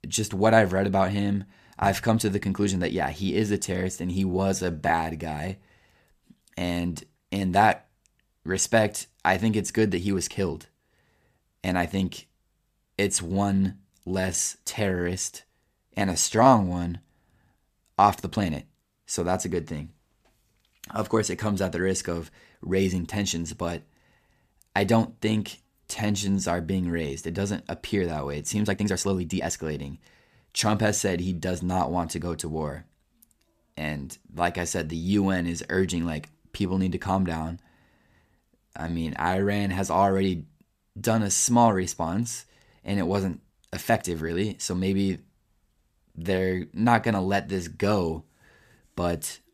just what I've read about him, I've come to the conclusion that, yeah, he is a terrorist and he was a bad guy. And in that respect, I think it's good that he was killed. And I think it's one less terrorist and a strong one off the planet. So that's a good thing. Of course, it comes at the risk of raising tensions, but I don't think tensions are being raised. it doesn't appear that way. it seems like things are slowly de-escalating. trump has said he does not want to go to war. and like i said, the un is urging like people need to calm down. i mean, iran has already done a small response, and it wasn't effective, really. so maybe they're not going to let this go, but